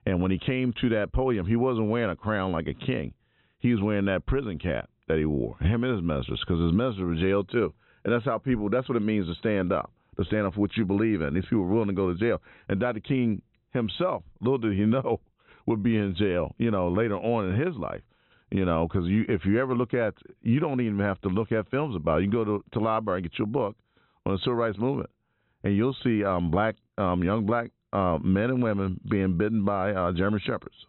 And when he came to that podium, he wasn't wearing a crown like a king. He wearing that prison cap that he wore, him and his ministers, because his ministers were jailed, too. And that's how people, that's what it means to stand up, to stand up for what you believe in. These people were willing to go to jail. And Dr. King himself, little did he know, would be in jail, you know, later on in his life. You know, because you, if you ever look at, you don't even have to look at films about it. You can go to the library and get your book on the civil rights movement. And you'll see um, black, um, young black uh, men and women being bitten by uh, German shepherds.